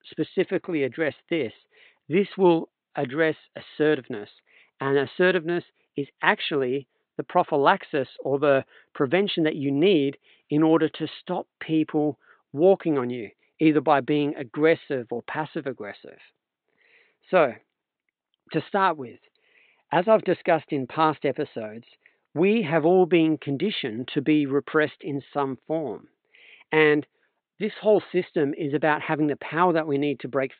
specifically address this, this will address assertiveness. And assertiveness is actually the prophylaxis or the prevention that you need in order to stop people walking on you, either by being aggressive or passive aggressive. So, to start with, as I've discussed in past episodes, we have all been conditioned to be repressed in some form. And this whole system is about having the power that we need to break